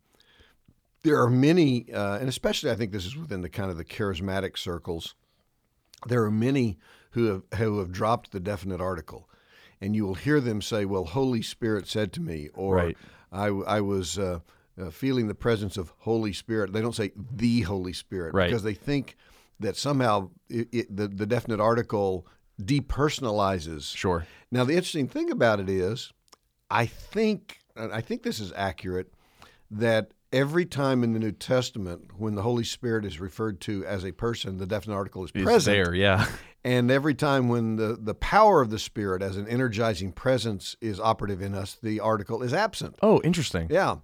there are many, uh, and especially I think this is within the kind of the charismatic circles, there are many. Who have, who have dropped the definite article, and you will hear them say, "Well, Holy Spirit said to me," or right. I, w- "I was uh, uh, feeling the presence of Holy Spirit." They don't say the Holy Spirit right. because they think that somehow it, it, the, the definite article depersonalizes. Sure. Now, the interesting thing about it is, I think and I think this is accurate that every time in the New Testament when the Holy Spirit is referred to as a person, the definite article is He's present. It's there? Yeah. And every time when the the power of the Spirit as an energizing presence is operative in us, the article is absent. Oh, interesting. Yeah.